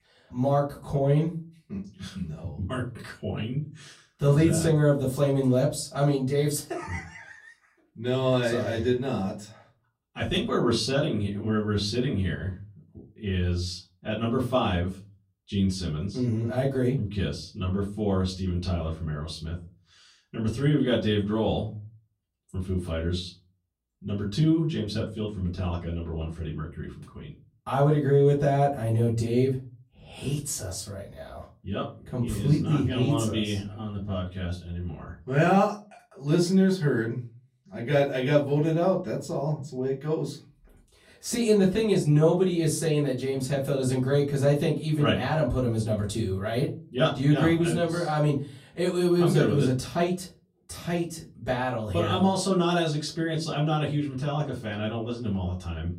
mark coin no mark coin The Who's lead that? singer of the flaming lips. I mean, Dave's No, I, I did not. I think where we're setting where we're sitting here is at number five, Gene Simmons. Mm-hmm, I agree. From KISS. Number four, Steven Tyler from Aerosmith. Number three, we've got Dave Grohl from Foo Fighters. Number two, James Hetfield from Metallica. Number one, Freddie Mercury from Queen. I would agree with that. I know Dave hates us right now yep completely is not gonna want to be on the podcast anymore well listeners heard i got i got voted out that's all that's the way it goes see and the thing is nobody is saying that james Hetfield isn't great because i think even right. adam put him as number two right yeah do you agree yeah, was number i mean it, it, was, it, was, a, it was it was a tight tight battle but here. but i'm also not as experienced i'm not a huge Metallica fan i don't listen to him all the time